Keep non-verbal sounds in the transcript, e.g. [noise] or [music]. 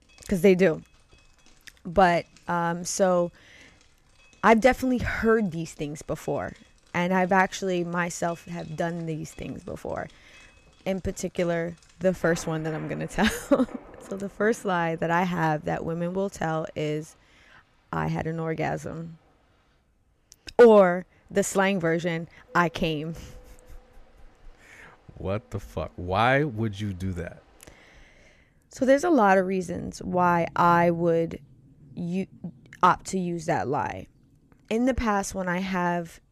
they do. But um, so, I've definitely heard these things before. And I've actually myself have done these things before. In particular, the first one that I'm gonna tell. [laughs] so, the first lie that I have that women will tell is, I had an orgasm. Or the slang version, I came. What the fuck? Why would you do that? So, there's a lot of reasons why I would u- opt to use that lie in the past when i have